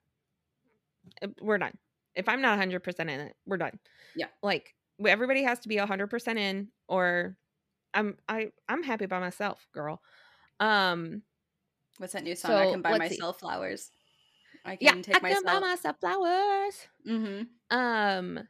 we're done if i'm not 100% in it we're done yeah like everybody has to be 100% in or i'm i am happy by myself girl um, what's that new song so, i can buy myself see. flowers i can yeah, take I can myself. Buy myself flowers mm-hmm. um,